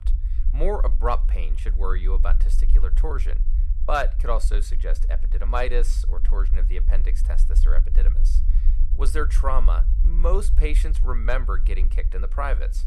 More abrupt pain should worry you about testicular torsion, but could also suggest epididymitis or torsion of the appendix testis or epididymis. Was there trauma? Most patients remember getting kicked in the privates,